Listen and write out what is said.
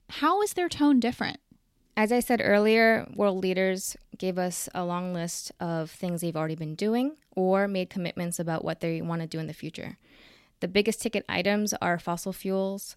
How is their tone different? As I said earlier, world leaders gave us a long list of things they've already been doing or made commitments about what they want to do in the future. The biggest ticket items are fossil fuels